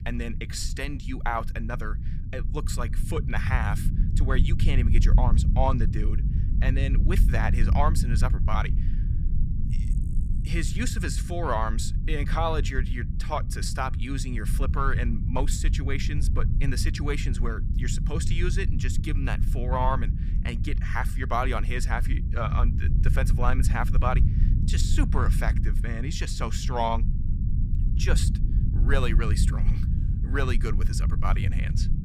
and then extend you out another it looks like foot and a half to where you can't even get your arms on the dude and then with that his arms and his upper body his use of his forearms in college you're you're taught to stop using your flipper in most situations but in the situations where you're supposed to use it and just give him that forearm and and get half of your body on his half of you, uh, on the defensive lineman's half of the body it's just super effective man he's just so strong just really really strong really good with his upper body and hands